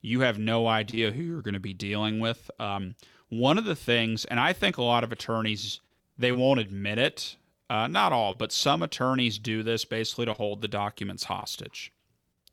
You have no idea who you're going to be dealing with. Um, one of the things, and I think a lot of attorneys, they won't admit it, uh, not all, but some attorneys do this basically to hold the documents hostage.